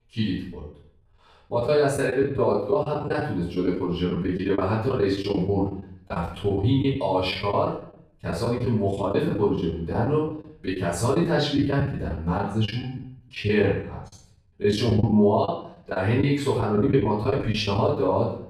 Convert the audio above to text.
کلید خورد ماتای از طریق دادگاه هم نتونست جلوی پروژه رو بگیره و حتی رئیس جمهور در توهینی آشکار کسانی که مخالف پروژه بودن رو به کسانی تشبیه کرد که در مغزشون کرم هست رئیس جمهور موا در حین یک سخنرانی به ماتای پیشنهاد داد